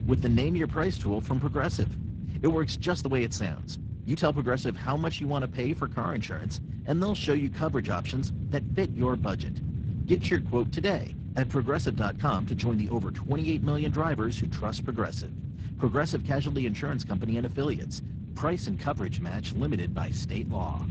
with the Name Your Price tool from Progressive. It works just the way it sounds. You tell Progressive how much you want to pay for car insurance, and they'll show you coverage options that fit your budget. Get your quote today at progressive.com to join the over 28 million drivers who trust Progressive. Progressive Casualty Insurance Company and Affiliates. Price and coverage match limited by state law.